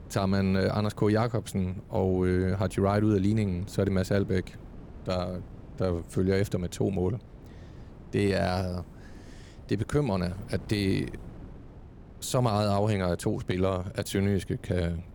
tager man Anders K Jacobsen og øh, har dit ud af ligningen, så er det Masalbæk der der følger efter med to mål. Det er, det er bekymrende at det så meget afhænger af to spillere, at Sønderjyske kan,